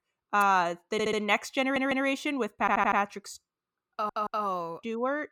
Uh The Next Generation with Patrick Stewart. Oh,